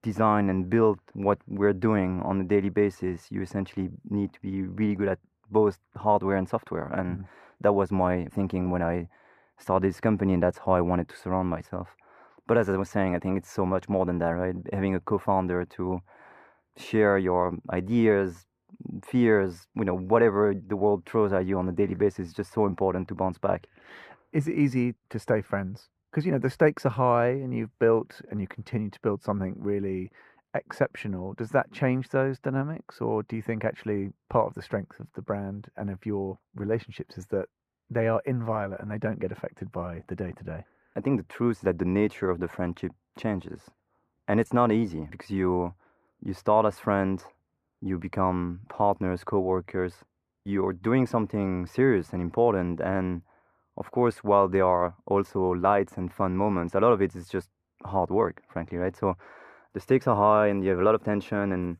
design and build what we're doing on a daily basis you essentially need to be really good at both hardware and software and that was my thinking when i started this company and that's how i wanted to surround myself but as i was saying i think it's so much more than that right having a co-founder to share your ideas fears you know whatever the world throws at you on a daily basis is just so important to bounce back is it easy to stay friends because you know the stakes are high and you've built and you continue to build something really exceptional does that change those dynamics or do you think actually part of the strength of the brand and of your relationships is that they are inviolate and they don't get affected by the day-to-day. I think the truth is that the nature of the friendship changes, and it's not easy because you you start as friends, you become partners, co-workers. You are doing something serious and important, and of course, while there are also lights and fun moments, a lot of it is just hard work, frankly. Right? So the stakes are high, and you have a lot of tension. And